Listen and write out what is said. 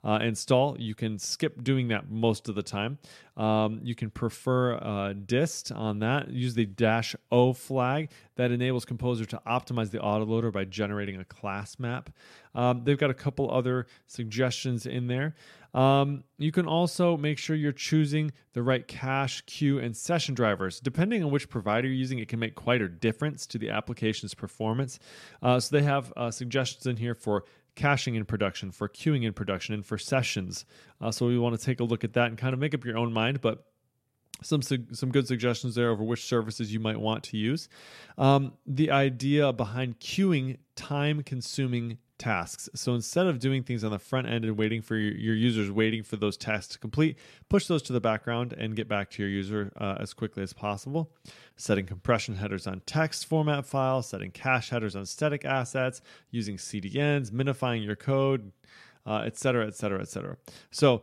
install, you can skip doing that most of the time. Um, you can prefer uh, dist on that. Use the dash o flag that enables Composer to optimize the autoloader by generating a class map. Um, they've got a couple other suggestions in there. Um, you can also make sure you're choosing the right cache, queue, and session drivers. Depending on which provider you're using, it can make quite a difference to the application's performance. Uh, so they have uh, suggestions in here for caching in production, for queuing in production, and for sessions. Uh, so we want to take a look at that and kind of make up your own mind. But some, su- some good suggestions there over which services you might want to use. Um, the idea behind queuing time consuming. Tasks so instead of doing things on the front end and waiting for your, your users, waiting for those tasks to complete, push those to the background and get back to your user uh, as quickly as possible. Setting compression headers on text format files, setting cache headers on static assets, using CDNs, minifying your code, etc. etc. etc. So